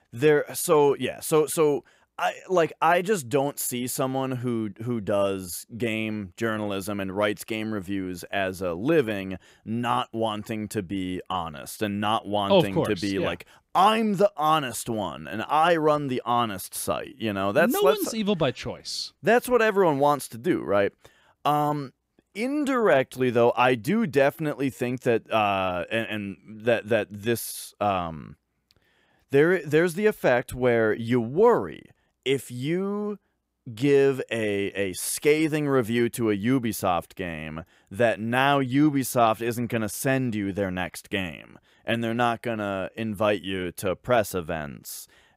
there. So yeah. So so. I like. I just don't see someone who who does game journalism and writes game reviews as a living not wanting to be honest and not wanting oh, course, to be yeah. like I'm the honest one and I run the honest site. You know that's no one's uh, evil by choice. That's what everyone wants to do, right? Um, indirectly, though, I do definitely think that uh, and, and that that this um, there there's the effect where you worry. If you give a, a scathing review to a Ubisoft game, that now Ubisoft isn't going to send you their next game and they're not going to invite you to press events